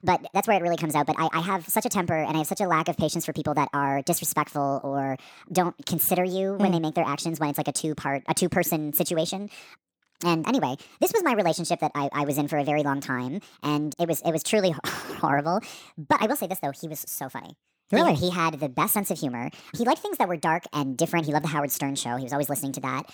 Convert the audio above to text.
But that's where it really comes out, but I I have such a temper and I have such a lack of patience for people that are disrespectful or don't consider you mm-hmm. when they make their actions when it's like a two part, a two person situation. And anyway, this was my relationship that I, I was in for a very long time and it was, it was truly horrible, but I will say this though. He was so funny. Really? He, he had the best sense of humor. He liked things that were dark and different. He loved the Howard Stern show. He was always listening to that,